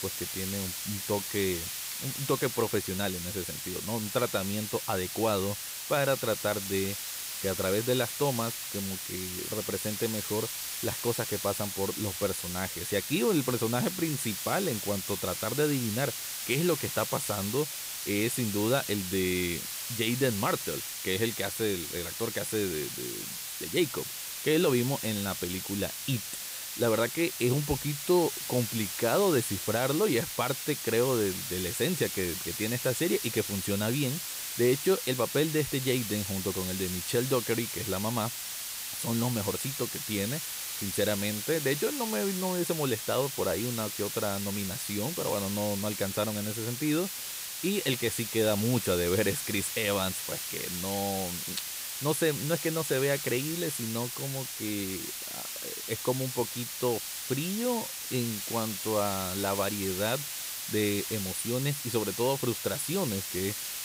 que tiene un, un toque un, un toque profesional en ese sentido, no un tratamiento adecuado para tratar de que a través de las tomas como que represente mejor las cosas que pasan por los personajes. Y aquí el personaje principal en cuanto a tratar de adivinar qué es lo que está pasando es sin duda el de... Jaden Martell, que es el que hace el actor que hace de, de, de Jacob, que lo vimos en la película It. La verdad que es un poquito complicado descifrarlo y es parte, creo, de, de la esencia que que tiene esta serie y que funciona bien. De hecho, el papel de este Jaden junto con el de Michelle Dockery, que es la mamá. Son los mejorcitos que tiene, sinceramente. De hecho, no me, no me hubiese molestado por ahí una que otra nominación, pero bueno, no, no alcanzaron en ese sentido. Y el que sí queda mucho de ver es Chris Evans, pues que no no, se, no es que no se vea creíble, sino como que es como un poquito frío en cuanto a la variedad de emociones y sobre todo frustraciones que.